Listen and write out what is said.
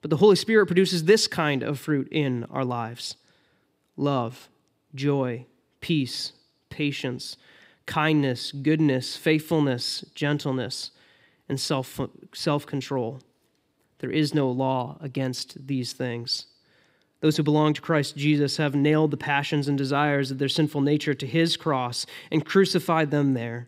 But the Holy Spirit produces this kind of fruit in our lives love, joy, peace, patience. Kindness, goodness, faithfulness, gentleness, and self control. There is no law against these things. Those who belong to Christ Jesus have nailed the passions and desires of their sinful nature to his cross and crucified them there.